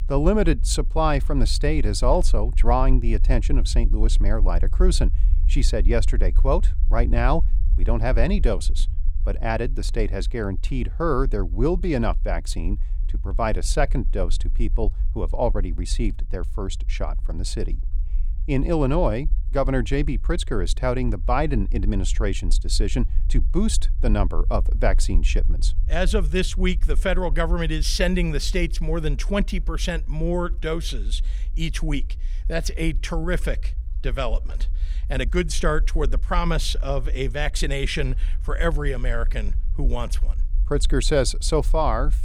The limited supply from the state is also drawing the attention of St. Louis Mayor Lida Cruson. She said yesterday, quote, right now we don't have any doses. But added, the state has guaranteed her there will be enough vaccine to provide a second dose to people who have already received their first shot from the city. In Illinois, Governor J.B. Pritzker is touting the Biden administration's decision to boost the number of vaccine shipments. As of this week, the federal government is sending the states more than 20% more doses each week. That's a terrific development and a good start toward the promise of a vaccination for every american who wants one pritzker says so far